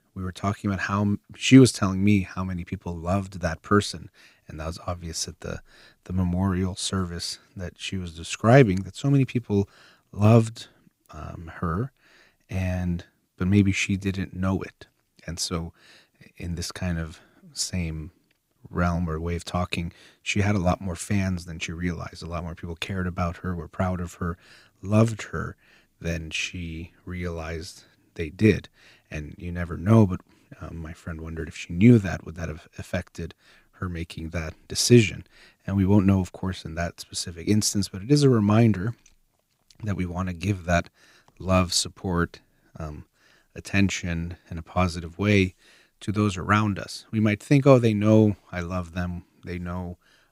we were talking about how she was telling me how many people loved that person, and that was obvious at the, the memorial service that she was describing. That so many people loved um, her, and but maybe she didn't know it. And so, in this kind of same realm or way of talking, she had a lot more fans than she realized. A lot more people cared about her, were proud of her, loved her than she realized they did. And you never know, but um, my friend wondered if she knew that, would that have affected her making that decision? And we won't know, of course, in that specific instance, but it is a reminder that we want to give that love, support, um, attention in a positive way to those around us. We might think, oh, they know I love them. They know